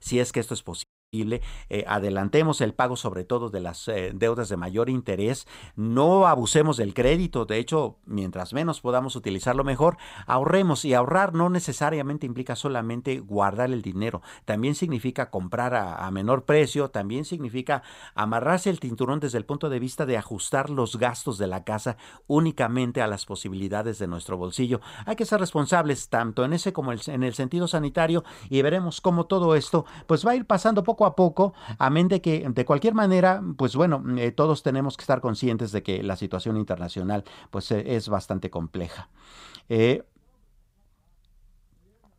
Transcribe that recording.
si es que esto es posible eh, adelantemos el pago sobre todo de las eh, deudas de mayor interés no abusemos del crédito de hecho mientras menos podamos utilizarlo mejor ahorremos y ahorrar No necesariamente implica solamente guardar el dinero también significa comprar a, a menor precio también significa amarrarse el cinturón desde el punto de vista de ajustar los gastos de la casa únicamente a las posibilidades de nuestro bolsillo hay que ser responsables tanto en ese como el, en el sentido sanitario y veremos cómo todo esto pues va a ir pasando poco a poco a de que de cualquier manera pues bueno eh, todos tenemos que estar conscientes de que la situación internacional pues eh, es bastante compleja eh,